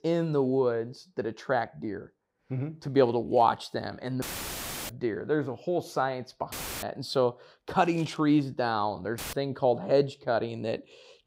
in the woods that attract deer Mm-hmm. to be able to watch them and the of deer there's a whole science behind that and so cutting trees down there's thing called hedge cutting that